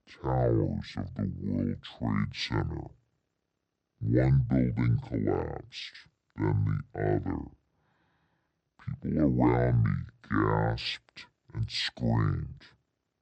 towers of the World Trade Center. One building collapsed, then the other. People around me gasped and screamed.